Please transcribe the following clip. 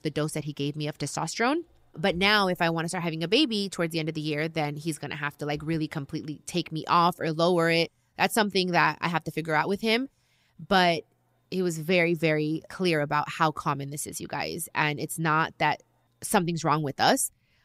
the dose that he gave me of testosterone. But now, if I want to start having a baby towards the end of the year, then he's going to have to like really completely take me off or lower it. That's something that I have to figure out with him. But he was very, very clear about how common this is, you guys. And it's not that something's wrong with us,